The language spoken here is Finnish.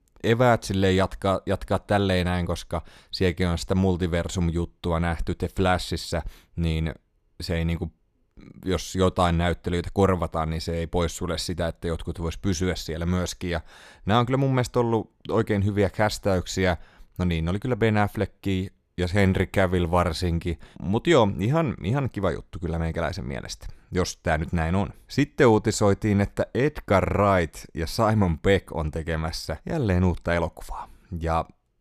eväät jatkaa, jatkaa, tälleen näin, koska sielläkin on sitä multiversum-juttua nähty te Flashissa, niin se ei niinku jos jotain näyttelyitä korvataan, niin se ei pois sulle sitä, että jotkut vois pysyä siellä myöskin. Ja nämä on kyllä mun mielestä ollut oikein hyviä kästäyksiä. No niin, oli kyllä Ben Affleckia, ja Henry Cavill varsinkin. mut joo, ihan, ihan kiva juttu kyllä meikäläisen mielestä. Jos tämä nyt näin on. Sitten uutisoitiin, että Edgar Wright ja Simon Peck on tekemässä jälleen uutta elokuvaa. Ja